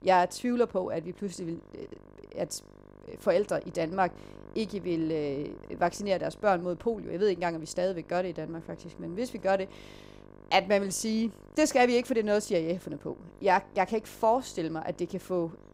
Jeg er tvivler på, at vi pludselig vil... Øh, at, forældre i Danmark ikke vil vaccinere deres børn mod polio, jeg ved ikke engang, om vi stadigvæk gør det i Danmark faktisk, men hvis vi gør det, at man vil sige, det skal vi ikke, for det er noget, siger, jeg på. Jeg, jeg kan ikke forestille mig, at det kan få